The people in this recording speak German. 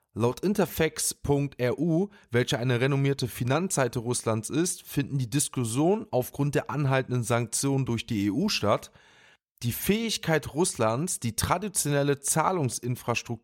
Laut interfax.ru, welche eine renommierte Finanzseite Russlands ist, finden die Diskussionen aufgrund der anhaltenden Sanktionen durch die EU statt. Die Fähigkeit Russlands, die traditionelle